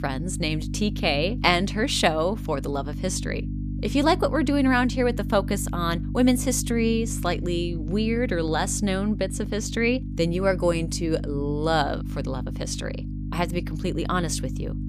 named TK and her show, For the Love of History. If you like what we're doing around here with the focus on women's history, slightly weird or less known bits of history, then you are going to love For the Love of History. I have to be completely honest with you.